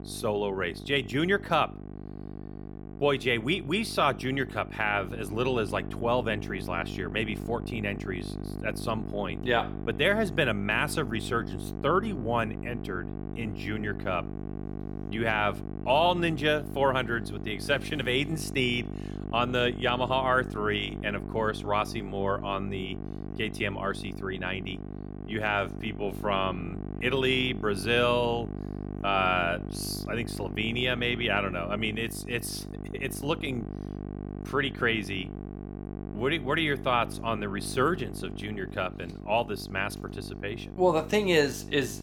solo race jay junior cup Boy Jay we we saw Junior Cup have as little as like 12 entries last year maybe 14 entries at some point. Yeah. But there has been a massive resurgence. 31 entered in Junior Cup. You have all ninja 400s with the exception of Aiden Sneed on the Yamaha R3 and of course Rossi Moore on the KTM RC390. You have people from Italy, Brazil, uh, I think Slovenia, maybe I don't know. I mean, it's it's it's looking pretty crazy. What do, what are your thoughts on the resurgence of Junior Cup and all this mass participation? Well, the thing is, is